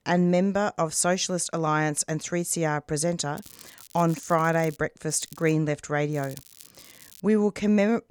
and member of Socialist Alliance and 3CR presenter on Friday Breakfast Green Left Radio. We will commem-